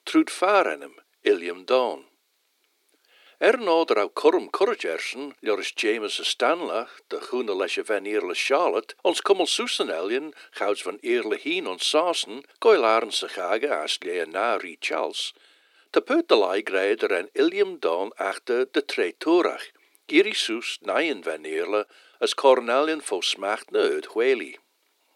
truud faer en hem, Er Joris James stanlach, de ghun de lesje eerle Charlotte, ons comel Susanellien, ellen, gouds van eerle hien ons saassen, goil aarens de gage aast Charles, de put de lei graeit er een ilium achter de treet Irisus nijen van ierle, als Cornelien van Smacht neud hueli.